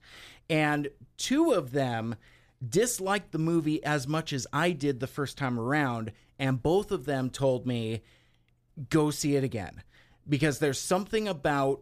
And two of them disliked the movie as much as I did the first time around. And both of them told me, go see it again. Because there's something about